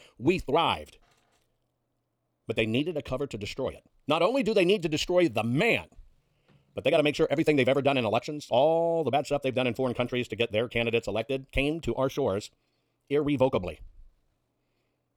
we thrived. But they needed a cover to destroy it. Not only do they need to destroy the man. But they got to make sure everything they've ever done in elections, all the bad stuff they've done in foreign countries to get their candidates elected, came to our shores irrevocably.